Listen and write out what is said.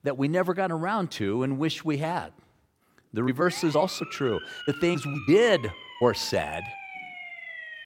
that we never got around to and wish we had. The reverse is also true. The things we did or said